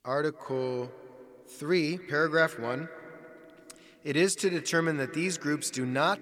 Article 3, Paragraph 1. It is to determine that these groups do not